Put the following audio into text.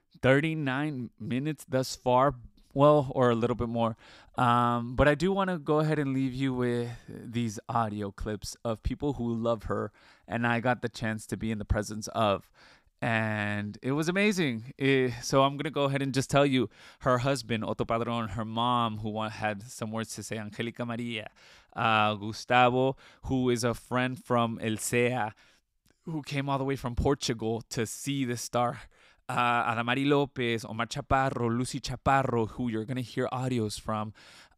39 minutes thus far, well, or a little bit more. Um, but I do want to go ahead and leave you with these audio clips of people who love her and I got the chance to be in the presence of and it was amazing. It, so I'm going to go ahead and just tell you. Her husband, Otto Padron, her mom, who one, had some words to say, Angelica Maria. Uh, Gustavo, who is a friend from El Cea, who came all the way from Portugal to see the star. Uh, Ana Marie Lopez, Omar Chaparro, Lucy Chaparro, who you're going to hear audios from.